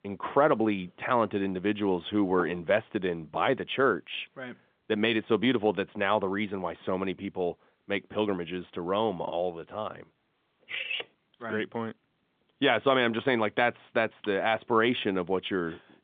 incredibly talented individuals who were invested in by the church right. that made it so beautiful. That's now the reason why so many people. Make pilgrimages to Rome all the time. Right, great point. Yeah, so I mean, I'm just saying, like that's that's the aspiration of what you're,